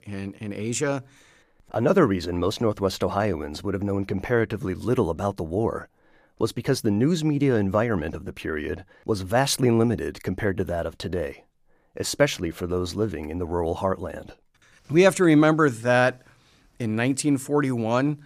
and in Asia. Another reason most Northwest Ohioans would have known comparatively little about the war was because the news media environment of the period was vastly limited compared to that of today especially for those living in the rural heartland we have to remember that in 1941